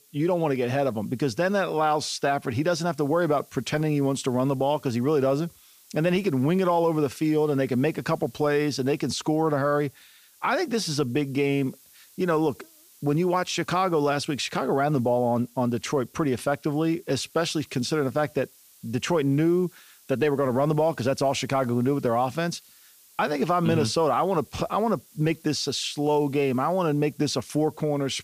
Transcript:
you don't want to get ahead of him because then that allows Stafford. He doesn't have to worry about pretending he wants to run the ball because he really doesn't. And then he can wing it all over the field, and they can make a couple plays, and they can score in a hurry. I think this is a big game. You know, look. When you watch Chicago last week, Chicago ran the ball on on Detroit pretty effectively, especially considering the fact that Detroit knew that they were going to run the ball because that's all Chicago can do with their offense. I think if I'm mm-hmm. Minnesota, I want to I make this a slow game. I want to make this a four corner,